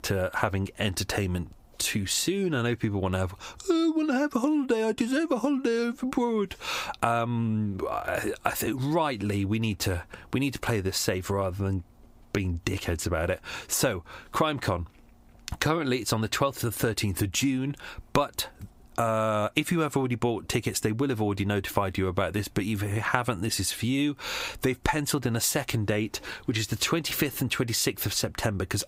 to having entertainment too soon. I know people want to have. Oh, I want to have a holiday. I deserve a holiday abroad. Um, I, I think rightly we need to we need to play this safe rather than being dickheads about it. So, CrimeCon currently it's on the 12th to the 13th of June, but. Uh, if you have already bought tickets, they will have already notified you about this. But if you haven't, this is for you. They've penciled in a second date, which is the 25th and 26th of September, because